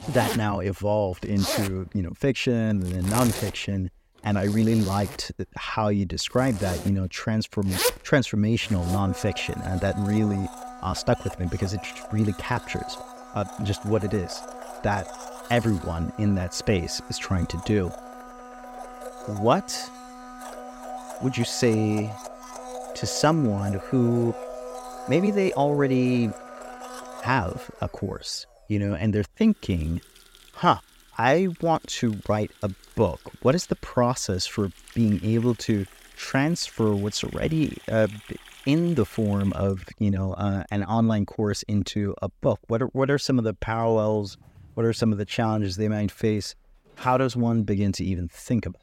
that now evolved into you know fiction and then nonfiction. And I really liked how you described that, you know, transform, transformational nonfiction. And that really uh, stuck with me because it really captures uh, just what it is that everyone in that space is trying to do. What would you say to someone who maybe they already have a course, you know, and they're thinking, huh, I want to write a book book what is the process for being able to transfer what's already uh, in the form of you know uh, an online course into a book what are, what are some of the parallels what are some of the challenges they might face how does one begin to even think